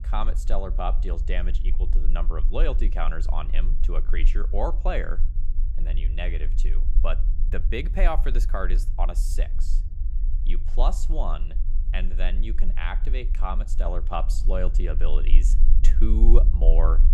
Comet Stellar Pup deals damage equal to the number of loyalty counters on him to a creature or player, and then you negative two. But the big payoff for this card is on a six, you plus one, and then you can activate Comet Stellar Pup's loyalty abilities two more